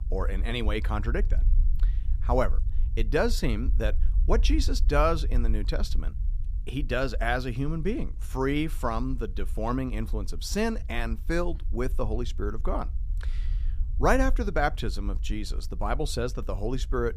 or in any way contradict that. However, it does seem that what Jesus does in the New Testament. He does as a human being, free from the deforming influence of sin and filled with the Holy Spirit of God. Right after the baptism of Jesus, the Bible says that the Holy Spirit